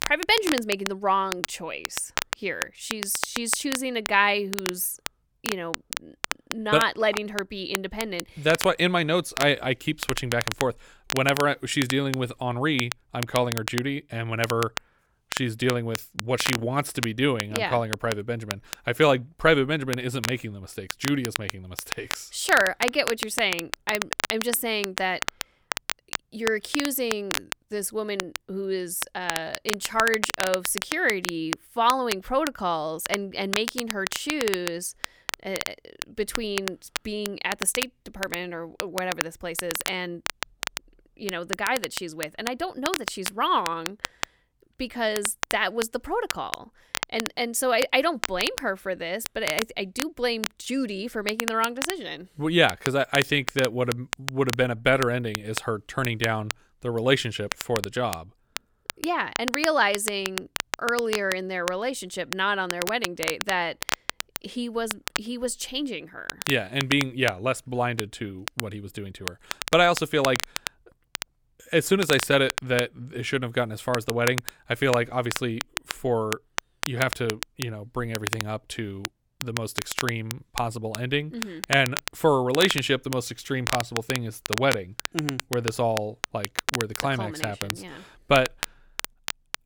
Private Benjamin's making the wrong choice here. She's she's choosing a guy who's, you know, not but letting her be independent. That's why in my notes I I keep switching back and forth. Whenever I, she's dealing with Henri, I'm calling her Judy, and whenever She's dealing with what she wants to be doing, yeah. I'm calling her private Benjamin. I feel like private Benjamin isn't making the mistakes. Judy is making the mistakes. Sure, I get what you're saying. i'm I'm just saying that you're accusing this woman who is uh, in charge of security, following protocols and and making her choose uh, between being at the State Department or whatever this place is, and you know, the guy that she's with. And I don't know that she's wrong because that was the protocol and and so i i don't blame her for this but i I do blame judy for making the wrong decision well yeah because I, I think that what have, would have been a better ending is her turning down the relationship for the job yeah and realizing earlier in their relationship not on their wedding date that he was he was changing her yeah and being yeah less blinded to what he was doing to her but i also feel like as soon as i said it that it shouldn't have gotten as far as the wedding i feel like obviously for you have to you know bring everything up to the most extreme possible ending mm-hmm. and for a relationship the most extreme possible thing is the wedding mm-hmm. where this all like where the climax the happens yeah. but